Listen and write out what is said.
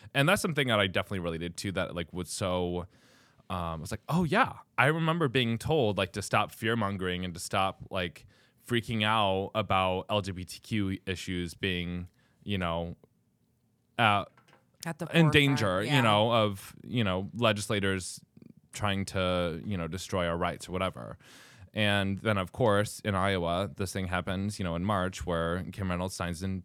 And that's something that I definitely related to. That like was so, I um, was like, oh yeah, I remember being told like to stop fear mongering and to stop like freaking out about LGBTQ issues being. You know, at, at the uh, in danger, yeah. you know, of, you know, legislators trying to, you know, destroy our rights or whatever. And then, of course, in Iowa, this thing happens, you know, in March where Kim Reynolds signs